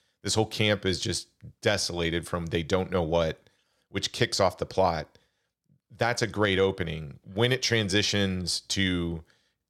this whole camp is just desolated from, they don't know what, which kicks off the plot. That's a great opening when it transitions to